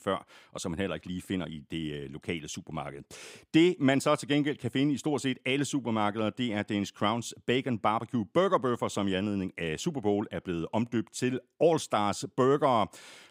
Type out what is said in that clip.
før, og som man heller ikke lige finder i det lokale supermarked. Det, man så til gengæld kan finde i stort set alle supermarkeder, det er Danish Crowns Bacon Barbecue Burger Buffer, som i anledning af Super Bowl er blevet omdøbt til All Stars Burger.